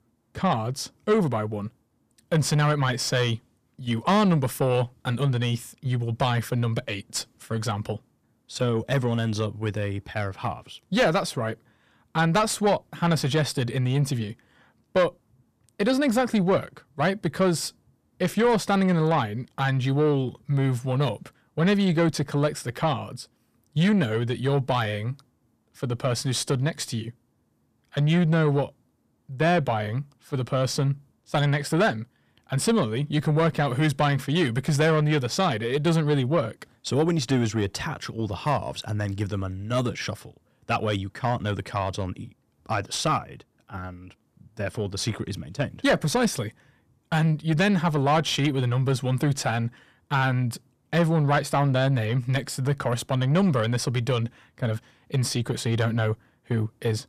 cards over by one. And so now it might say, You are number four, and underneath, You will buy for number eight, for example. So everyone ends up with a pair of halves? Yeah, that's right. And that's what Hannah suggested in the interview. But it doesn't exactly work, right? Because if you're all standing in a line and you all move one up, whenever you go to collect the cards, you know that you're buying for the person who stood next to you. And you know what they're buying for the person standing next to them. And similarly, you can work out who's buying for you because they're on the other side. It doesn't really work. So what we need to do is reattach all the halves and then give them another shuffle. That way, you can't know the cards on either side, and therefore the secret is maintained. Yeah, precisely. And you then have a large sheet with the numbers one through 10, and everyone writes down their name next to the corresponding number, and this will be done kind of in secret so you don't know who is